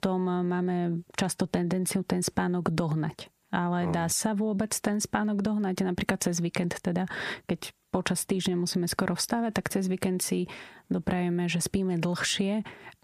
máme často tendenciu ten spánok dohnať. Ale hmm. dá sa vôbec ten spánok dohnať napríklad cez víkend, teda keď počas týždňa musíme skoro vstávať, tak cez víkend si. Dopravíme, že spíme dlhšie,